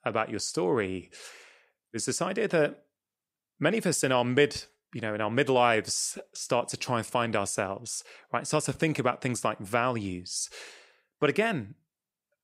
about your story is this idea that many of us in our mid, you know, in our mid lives start to try and find ourselves, right? Start to think about things like values. But again,